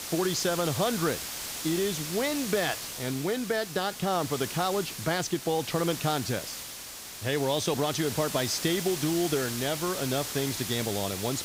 4700 it is WinBet and winbet.com for the college basketball tournament contest. Hey, we're also brought to you in part by Stable Duel. There are never enough things to gamble on. And one